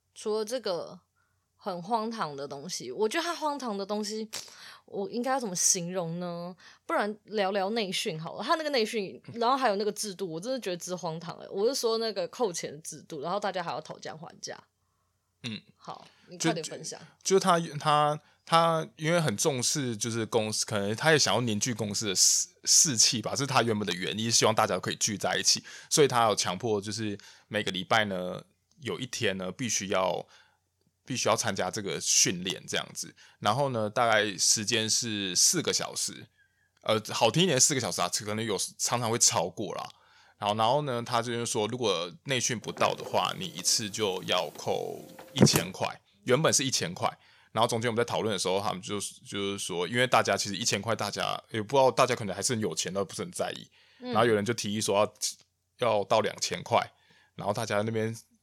除了这个很荒唐的东西，我觉得他荒唐的东西。我应该要怎么形容呢？不然聊聊内训好了。他那个内训，然后还有那个制度，我真的觉得之荒唐哎、欸！我是说那个扣钱的制度，然后大家还要讨价还价。嗯，好，你快点分享。就是他，他，他，因为很重视，就是公司，可能他也想要凝聚公司的士士气吧，这是他原本的原因，希望大家可以聚在一起，所以他有强迫，就是每个礼拜呢，有一天呢，必须要。必须要参加这个训练，这样子。然后呢，大概时间是四个小时，呃，好听一点，四个小时啊，可能有常常会超过啦。然后，然后呢，他就说，如果内训不到的话，你一次就要扣一千块，原本是一千块。然后中间我们在讨论的时候，他们就就是说，因为大家其实一千块，大家也不知道，大家可能还是很有钱都不是很在意。然后有人就提议说要要到两千块，然后大家在那边。